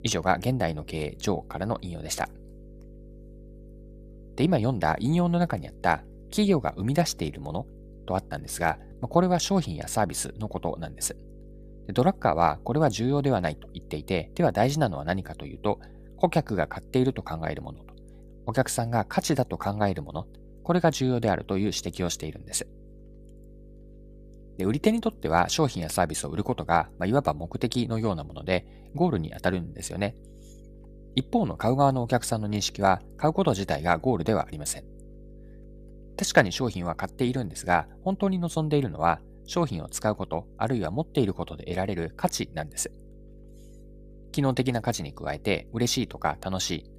以上が現代のの経営上からの引用でしたで。今読んだ引用の中にあった「企業が生み出しているもの」とあったんですがこれは商品やサービスのことなんです。でドラッカーはこれは重要ではないと言っていてでは大事なのは何かというと顧客が買っていると考えるものとお客さんが価値だと考えるものこれが重要であるという指摘をしているんです。で売り手にとっては商品やサービスを売ることが、まあ、いわば目的のようなものでゴールに当たるんですよね。一方の買う側のお客さんの認識は買うこと自体がゴールではありません。確かに商品は買っているんですが本当に望んでいるのは商品を使うことあるいは持っていることで得られる価値なんです。機能的な価値に加えて嬉しいとか楽しい